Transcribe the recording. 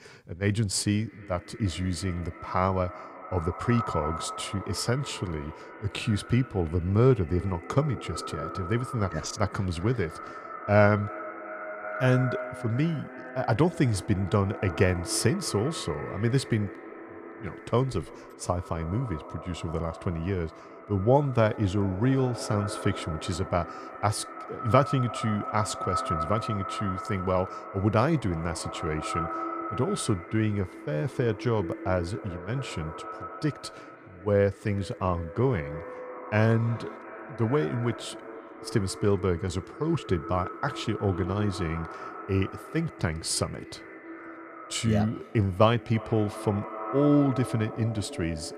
agency that is using the power of the precogs to essentially accuse people of a the murder they have not committed just yet, if everything that yes. that comes with it. Um, and for me, I don't think it's been done again since, also. I mean, there's been you know, tons of sci fi movies produced over the last 20 years, but one that is a real science fiction, which is about ask, inviting you to ask questions, inviting you to think, well, what would I do in that situation? But also doing a fair, fair job, as you mentioned, to predict where things are going. And the way in which. Steven Spielberg has approached it by actually organising a think tank summit to yeah. invite people from all different industries